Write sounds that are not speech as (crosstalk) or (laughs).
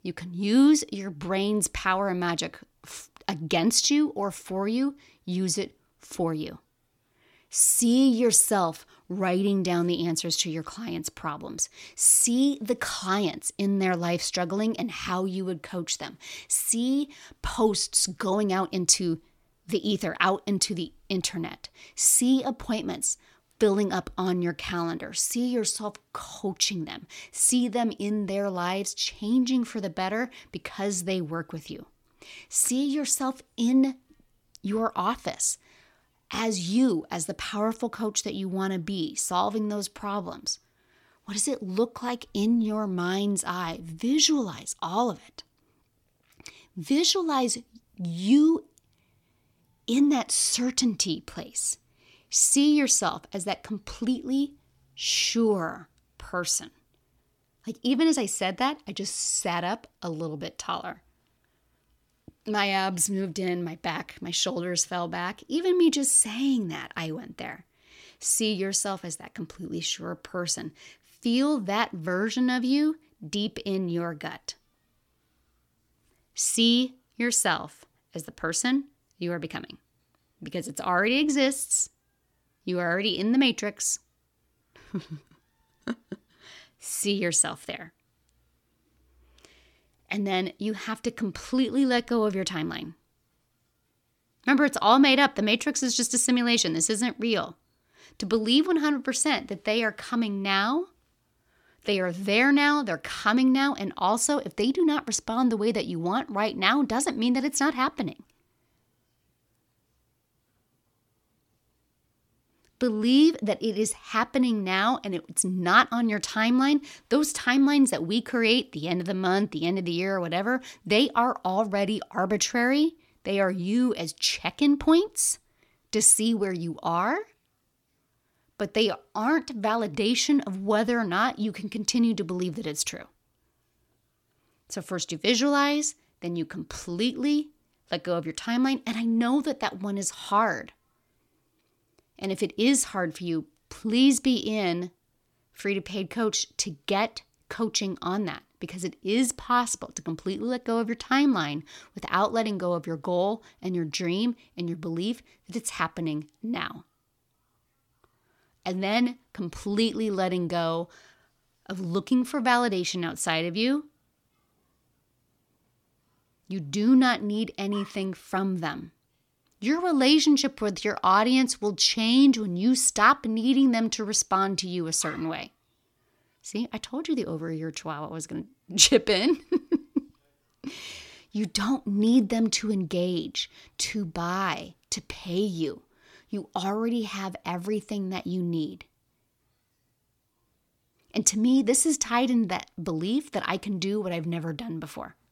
You can use your brain's power and magic f- against you or for you. Use it for you. See yourself writing down the answers to your clients' problems. See the clients in their life struggling and how you would coach them. See posts going out into the ether, out into the internet. See appointments filling up on your calendar see yourself coaching them see them in their lives changing for the better because they work with you see yourself in your office as you as the powerful coach that you want to be solving those problems what does it look like in your mind's eye visualize all of it visualize you in that certainty place See yourself as that completely sure person. Like, even as I said that, I just sat up a little bit taller. My abs moved in, my back, my shoulders fell back. Even me just saying that, I went there. See yourself as that completely sure person. Feel that version of you deep in your gut. See yourself as the person you are becoming because it already exists. You are already in the matrix. (laughs) See yourself there. And then you have to completely let go of your timeline. Remember, it's all made up. The matrix is just a simulation. This isn't real. To believe 100% that they are coming now, they are there now, they're coming now. And also, if they do not respond the way that you want right now, doesn't mean that it's not happening. Believe that it is happening now and it's not on your timeline. Those timelines that we create, the end of the month, the end of the year, or whatever, they are already arbitrary. They are you as check in points to see where you are, but they aren't validation of whether or not you can continue to believe that it's true. So first you visualize, then you completely let go of your timeline. And I know that that one is hard. And if it is hard for you, please be in free to paid coach to get coaching on that because it is possible to completely let go of your timeline without letting go of your goal and your dream and your belief that it's happening now. And then completely letting go of looking for validation outside of you. You do not need anything from them. Your relationship with your audience will change when you stop needing them to respond to you a certain way. See, I told you the over a year chihuahua was going to chip in. (laughs) you don't need them to engage, to buy, to pay you. You already have everything that you need. And to me, this is tied in that belief that I can do what I've never done before.